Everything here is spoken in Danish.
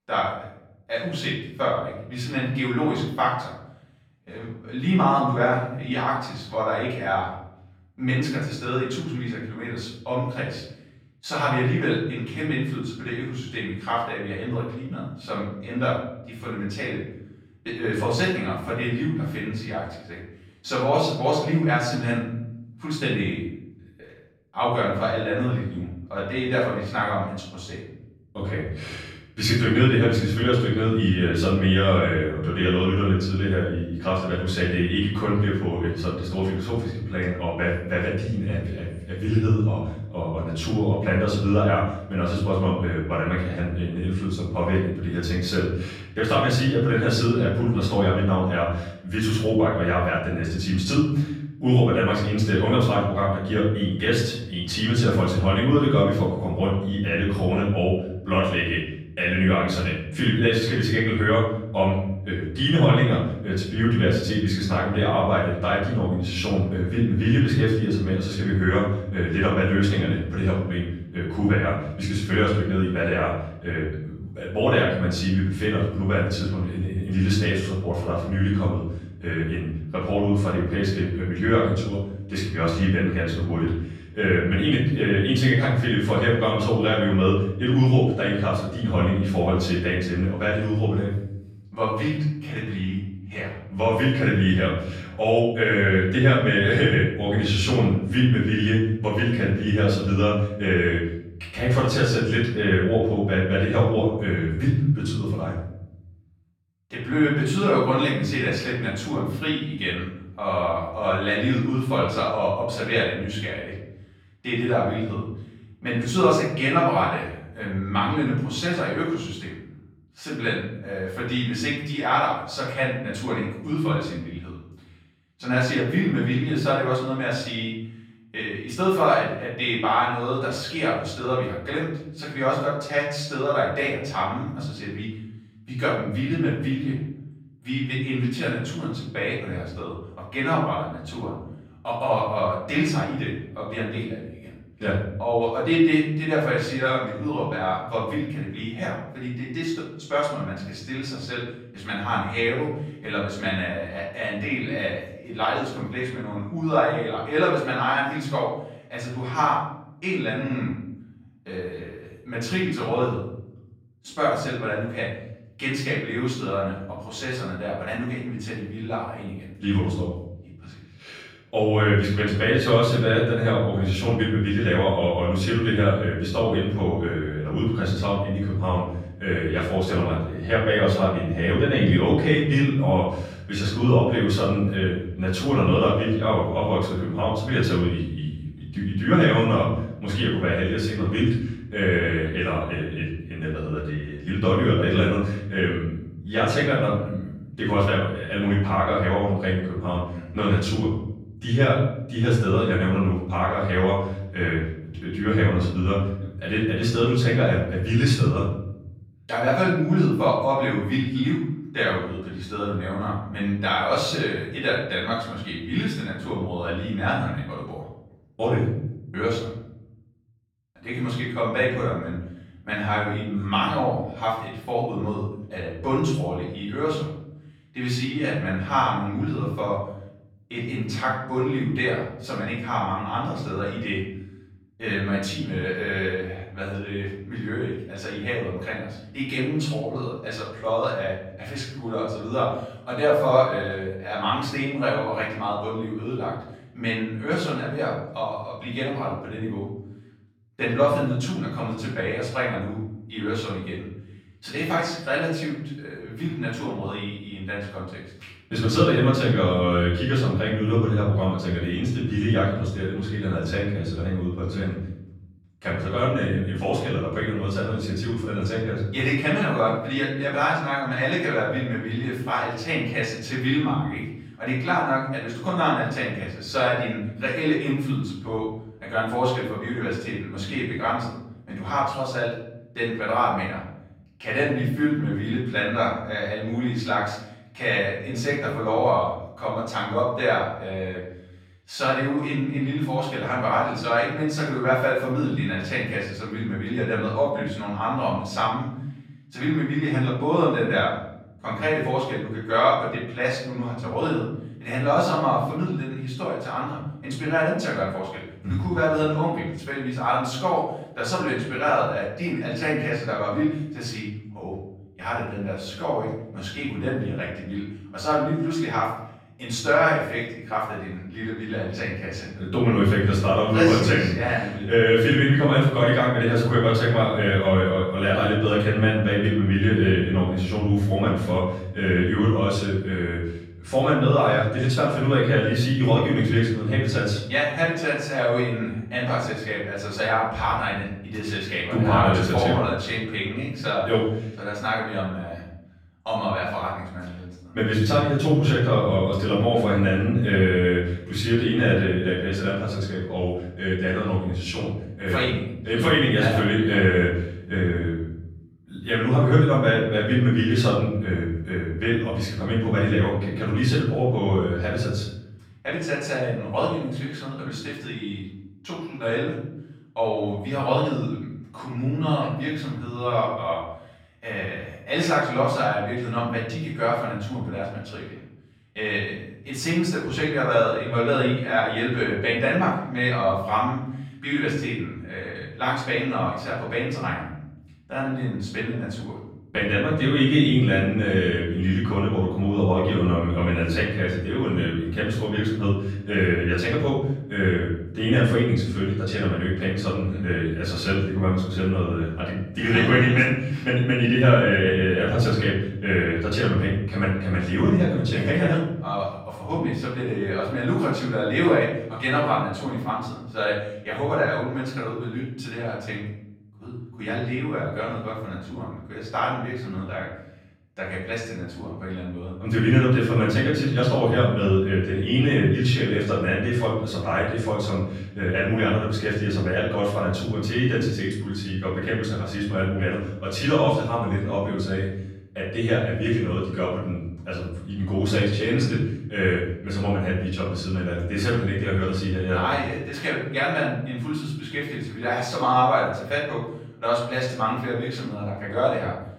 der er uset før. Ikke? Vi er simpelthen en geologisk faktor. Lige meget om du er i Arktis, hvor der ikke er mennesker til stede i tusindvis af kilometers omkreds, så har vi alligevel en kæmpe indflydelse på det økosystem i kraft af, at vi har ændret klimaet, som ændrer de fundamentale forudsætninger for det liv, der findes i Arktis. Ikke? Så vores, vores liv er simpelthen fuldstændig afgørende for alt andet i liv. Og det er derfor, vi snakker om antropocenen. Okay. Vi skal dykke ned i det her. Vi skal selvfølgelig også dykke ned i uh, sådan mere, uh, og det var det, jeg lovede lytteren lidt tidligere her, i, i kraft af, hvad du sagde. Det ikke kun bliver på uh, sådan det store filosofiske plan, og hvad, hvad værdien af, af, af vilhed og, og, og natur og planter og så osv. er, men også et spørgsmål om, uh, hvordan man kan have en, uh, en indflydelse og en påvirkning på det her ting selv. Jeg vil starte med at sige, at på den her side af pulten, der står jeg, ja, mit navn er Vitus Robak, og jeg har været den næste times tid udråber Danmarks eneste ungdomsradioprogram, der giver en gæst en time til at folde sin holdning ud, og det gør vi for at kunne komme rundt i alle krone og blotlægge alle nuancerne. Philip, i dag så skal vi til gengæld høre om Øh, dine holdninger øh, til biodiversitet, vi skal snakke om det arbejde, dig og din organisation øh, vil med vilje beskæftige sig med, og så skal vi høre øh, lidt om, hvad løsningerne på det her problem øh, kunne være. Vi skal selvfølgelig også dykke ned i, hvad det er. Øh, hvor det er, kan man sige, vi befinder os på nuværende tidspunkt En, en, en lille statusrapport, for der er for nylig kommet øh, en rapport ud fra det europæiske øh, miljøagentur. Det skal vi også lige vende ganske hurtigt. Øh, men en, øh, en ting ad gangen, Philip, for her i programmet, så opererer vi jo med et udråb, der indkapsler din holdning i forhold til dagens emne. Og hvad er dit udråb i dag? Hvor vildt kan det blive her? Hvor vildt kan det blive her? Og øh, det her med øh, organisationen vild med Vilje, hvor vildt kan det blive her, osv., øh, kan jeg ikke få dig til at sætte lidt øh, ord på, hvad, hvad det her ord øh, vild betyder for dig? Det betyder jo grundlæggende set at slippe naturen fri igen, og, og lade livet udfolde sig og observere det nysgerrige. Det er det, der er vildhed. Men det betyder også at genoprette øh, manglende processer i økosystemet simpelthen, øh, fordi hvis ikke de er der, så kan naturen ikke udfolde sin vildhed. Så når jeg siger vild med vilje, så er det jo også noget med at sige, øh, i stedet for, at, at, det bare er noget, der sker på steder, vi har glemt, så kan vi også godt tage steder, der i dag er tamme, og så siger vi, vi gør dem vilde med vilje. Vi vil invitere naturen tilbage på det her sted, og genopretter naturen, og, og, og deltager i det, og bliver en del af det igen. Ja, og, og det, er det, det er derfor, jeg siger, at mit udråb er, hvor vildt kan det blive her? Fordi det er det spørgsmål, man skal stille sig selv, hvis man har en have, eller hvis man er, er en del af et lejlighedskompleks med nogle udarealer, eller hvis man ejer en hel skov. Altså, du har en eller anden øh, matrikel til rådighed. Spørg dig selv, hvordan du kan genskabe levestederne og processerne der, hvordan du kan invitere de vilde arter ind igen. Lige hvor du står. Lige præcis. Og øh, vi skal vende tilbage til også, hvad den her organisation vil med vilje laver. Og, og nu siger du det her, vi står inde på, øh, eller ude på Christianshavn inde i København. Øh, jeg forestiller mig, at her bag os har vi en have, den er egentlig okay vild. Og hvis jeg skal ud og opleve sådan øh, naturen og noget, der er vildt, jeg er jo opvokset i København, så vil jeg tage ud i, i, i, dy, i dyrehaven, og måske jeg kunne være heldig at se noget vildt. Øh, eller øh, en, en, hvad hedder det? Lille doddyr eller et eller andet. Øh, jeg tænker, det kunne også være alle mulige pakker og haver rundt omkring i København, mm. noget natur. De her, de her steder, jeg nævner nu, parker, haver, øh, dyrehaven osv., er det, er det steder, du tænker er, er vilde steder? Der er i hvert fald mulighed for at opleve vildt liv derude på de steder, du nævner. Men der er også et af Danmarks måske vildeste naturområder lige i nærheden af, hvor du bor. Hvor er det? Øresund. Det kan måske komme bag på dig, men man har jo i mange år haft et forbud mod at bundtråle i Øresund. Det vil sige, at man har nogle muligheder for... Et intakt bundliv der, som man ikke har mange andre steder i det øh, maritime øh, hvad hedder det, miljø, ikke? altså i havet omkring os. Det er gennemtrålet, altså pløjet af, af fiskekutter osv., og, og derfor øh, er mange stenrev og rigtig meget bundliv ødelagt. Men Øresund er ved at, at blive genoprettet på det niveau. Den bluffede tun er kommet tilbage og springer nu i Øresund igen, så det er faktisk relativt øh, vildt naturområde i, i en dansk kontekst. Hvis man sidder derhjemme og tænker, øh, kigger sig omkring, lytter på det her program og tænker, det eneste vilde jeg kan præstere, det er måske den altankasse, der hænger ude på altanen. Mm. Kan man så gøre en, en, en forskel, eller på en eller anden måde tage noget initiativ ud fra den altankasse? Ja, det kan man jo godt, fordi jeg, jeg plejer at snakke om, at alle kan være vilde med vilje fra altankasse til vildmark. ikke? Og det er klart nok, at hvis du kun har en altankasse, så er din reelle indflydelse på at gøre en forskel for biodiversiteten måske begrænset. Men du har trods alt den kvadratmeter. Kan den blive fyldt med vilde planter af alle mulige slags? Kan insekter få lov at komme og tanke op der? Så er det jo en, en lille forskel, der har en berettigelse. Og ikke mindst, så kan du i hvert fald formidle din altankasse som vild med vilje, og dermed oplyse nogle andre om det samme. Så vild med vilje handler både om den der konkrete forskel, du kan gøre på det plads, du nu har til rådighed, men det handler også om at formidle den historie til andre inspirere dem til at gøre en forskel. For det kunne være, at du havde en onkel, der tilfældigvis ejede en skov, der så blev inspireret af din altankasse, der var vild, til at sige, oh, jeg har det, den der skov ikke, måske kunne den blive rigtig vild. Og så har du lige pludselig haft en større effekt i kraft af din lille vilde altankasse. Domino-effekt, der starter ud på Præcis, Ja, nemlig. Æ, Philip, inden vi kommer alt for godt i gang med det her, så kunne jeg godt tænke mig at øh, lære dig lidt bedre at kende manden bag vild med vilje, øh, en organisation, du er formand for. Øh, I øvrigt også. Øh, Formand medejer, det er lidt svært at finde ud af, kan jeg lige sige i rådgivningsvirksomheden Habitats. Ja, Habitats er jo en anpartsselskab, altså så jeg er partner i den i det selskab, og du er jo til formål at tjene penge, ikke? Så jo. så der snakker vi om øh, om at være forretningsmand i den sted. Men hvis vi tager de her to projekter og, og stiller dem over mm. for hinanden, øh, du siger det ene er det, et A.P.S. et anpartsselskab, og øh, det andet er en organisation, øh, en forening, æh, en forening ja, ja selvfølgelig. Ja. Øh, øh, men nu har vi hørt lidt om, hvad, hvad Vild med Vilje sådan øh, øh, vil, og vi skal komme ind på, hvad de laver. Kan, kan du lige sætte et par på øh, Habitsats? Habitsats er en rådgivningsvirksomhed, der blev stiftet i 2011, og vi har rådgivet kommuner, virksomheder og øh, alle slags låsejer i virkeligheden om, hvad de kan gøre for naturen på deres materiel. Øh, et seneste projekt, vi har været involveret i, er at hjælpe Bane Danmark med at fremme biodiversiteten øh, langs banen og især på baneterrængerne. Der er nemlig en spændende natur. Banen Danmark, det er jo ikke en eller anden øh, en lille kunde, hvor du kommer ud og rådgiver en om, om en altankasse. Det er jo en, øh, en kæmpestor virksomhed. Øh, jeg tænker på, øh, det ene er en forening selvfølgelig, der tjener man jo ikke penge sådan mm. øh, af sig selv. Det kunne være, man skulle sælge noget. Øh, nej, det kan det vi ikke gå ind i. men, men, men i det her øh, anpasselselskab, øh, der tjener man penge. Kan man, kan man leve af det her? Kan man tjene ja, det penge? Kan af man. Her? Og, og forhåbentlig, så bliver det også mere lukrativt at leve af og genoprette naturen i fremtiden. Så jeg håber, der er unge mennesker, der vil lytte til det her og tænke. Jeg ved, kunne jeg leve af at gøre noget godt for naturen? Kunne jeg starte en virksomhed, der kan der plads til naturen på en eller anden måde? Jamen, det er jo lige netop det, for man tænker tit, jeg står her med øh, den ene ildsjæl efter den anden, det er folk som dig, det er folk som øh, alle mulige andre, der beskæftiger sig med alt godt fra naturen til identitetspolitik og bekæmpelse af racisme og alt muligt andet. Og tit og ofte har man lidt en oplevelse af, at det her er virkelig noget, de gør på den altså i den gode sags tjeneste, mm. øh, men så må man have et ved siden af eller andet. Det er simpelthen ikke det, jeg har hørt dig sige her. Jeg... Nej, det skal gerne være en, en fuldtidsbeskæftigelse, fordi der er så meget arbejde at tage fat på, og der er også plads til mange flere virksomheder, der kan gøre det her.